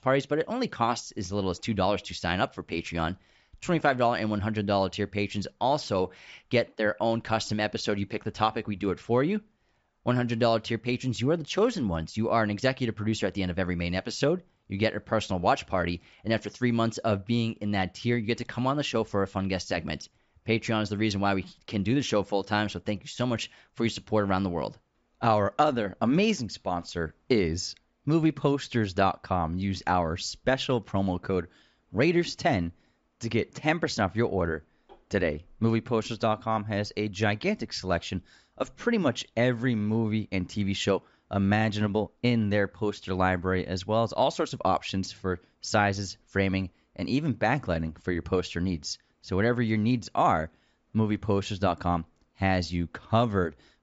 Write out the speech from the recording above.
parties, but it only costs as little as $2 to sign up for Patreon. $25 and $100 tier patrons also get their own custom episode. You pick the topic, we do it for you. $100 tier patrons, you are the chosen ones. You are an executive producer at the end of every main episode. You get a personal watch party. And after three months of being in that tier, you get to come on the show for a fun guest segment. Patreon is the reason why we can do the show full time, so thank you so much for your support around the world. Our other amazing sponsor is MoviePosters.com. Use our special promo code Raiders10 to get 10% off your order today. MoviePosters.com has a gigantic selection of pretty much every movie and TV show imaginable in their poster library, as well as all sorts of options for sizes, framing, and even backlighting for your poster needs. So whatever your needs are, movieposters.com has you covered.